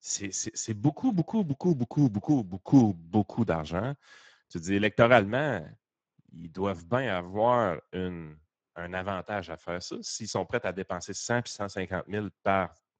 c'est beaucoup, beaucoup, beaucoup, beaucoup, beaucoup, beaucoup, beaucoup d'argent. Tu dis, électoralement, ils doivent bien avoir une, un avantage à faire ça s'ils sont prêts à dépenser 100 puis 150 000 par